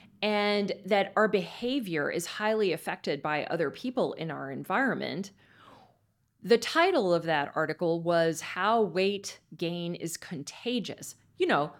and that our behavior is highly affected by other people in our environment. The title of that article was How Weight Gain is Contagious, you know,